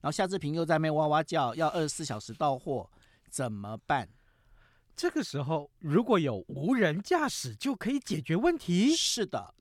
然后夏志平又在那边哇哇叫，要二十四小时到货，怎么办？这个时候，如果有无人驾驶，就可以解决问题。是的